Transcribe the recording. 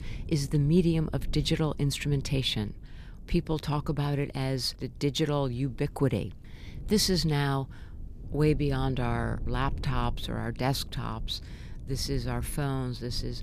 is the medium of digital instrumentation people talk about it as the digital ubiquity this is now. Way beyond our laptops or our desktops. This is our phones. This is